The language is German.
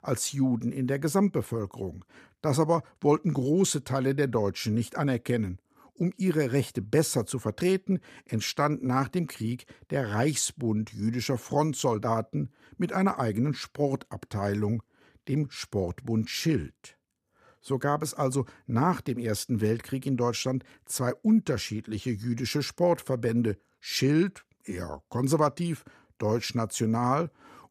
als Juden in der Gesamtbevölkerung. Das aber wollten große Teile der Deutschen nicht anerkennen. Um ihre Rechte besser zu vertreten, entstand nach dem Krieg der Reichsbund jüdischer Frontsoldaten mit einer eigenen Sportabteilung, dem Sportbund Schild. So gab es also nach dem Ersten Weltkrieg in Deutschland zwei unterschiedliche jüdische Sportverbände Schild eher konservativ, Deutschnational